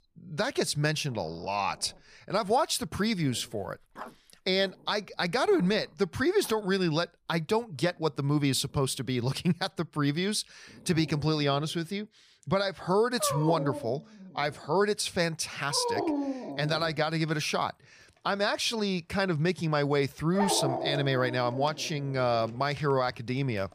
that gets mentioned a lot and I've watched the previews for it. And I, I got to admit, the previews don't really let. I don't get what the movie is supposed to be. Looking at the previews, to be completely honest with you, but I've heard it's wonderful. I've heard it's fantastic, and that I got to give it a shot. I'm actually kind of making my way through some anime right now. I'm watching uh, My Hero Academia